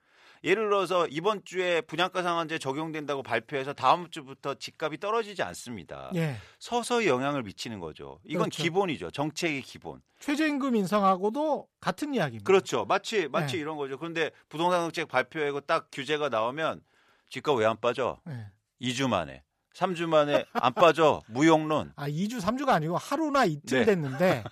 예를 들어서 이번 주에 분양가 상한제 적용 된다고 발표해서 다음 주부터 집값이 떨어지지 않습니다. 예. 서서히 영향을 미치는 거죠. 이건 그렇죠. 기본이죠. 정책의 기본. 최저임금 인상하고도 같은 이야기입니다. 그렇죠. 마치 마치 예. 이런 거죠. 그런데 부동산 정책 발표하고 딱 규제가 나오면 집값 왜안 빠져? 예. 2주 만에. 3주 만에 안 빠져, 무용론. 아, 2주, 3주가 아니고 하루나 이틀 네. 됐는데